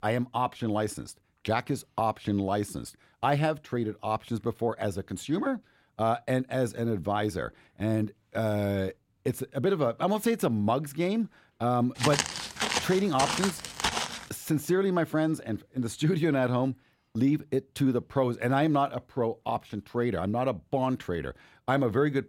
I am option licensed. Jack is option licensed. I have traded options before as a consumer uh, and as an advisor. And uh, it's a bit of a, I won't say it's a mug's game, um, but trading options, sincerely, my friends, and in the studio and at home, leave it to the pros. And I am not a pro option trader, I'm not a bond trader. I'm a very good